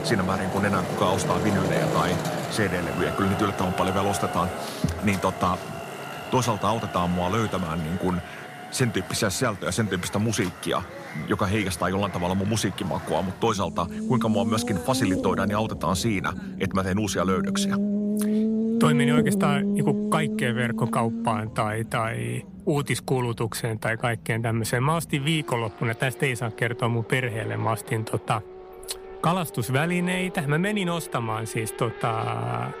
siinä määrin, kun enää kukaan ostaa vinylejä tai CD-levyjä. Kyllä niitä yllättävän paljon vielä ostetaan. Niin tota, toisaalta autetaan mua löytämään niin kuin sen tyyppisiä sieltöjä, sen tyyppistä musiikkia, joka heijastaa jollain tavalla mun musiikkimakua. Mutta toisaalta, kuinka mua myöskin fasilitoidaan niin ja autetaan siinä, että mä teen uusia löydöksiä. Toimin oikeastaan kaikkeen verkkokauppaan tai tai uutiskulutukseen tai kaikkeen tämmöiseen. Mä ostin viikonloppuna, tästä ei saa kertoa mun perheelle, mä ostin tota kalastusvälineitä. Mä menin ostamaan siis tota